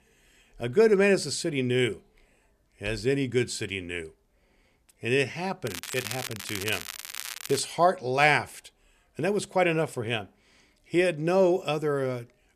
a good man as the city knew as any good city knew and it happened it happened to him. His heart laughed, and that was quite enough for him. He had no other uh,